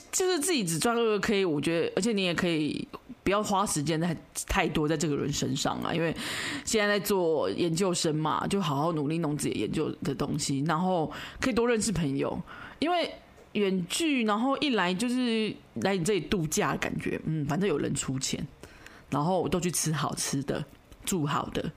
就是自己只赚二二 k，我觉得，而且你也可以不要花时间太太多在这个人身上啊，因为现在在做研究生嘛，就好好努力弄自己研究的东西，然后可以多认识朋友，因为远距，然后一来就是来你这里度假的感觉，嗯，反正有人出钱，然后都去吃好吃的，住好的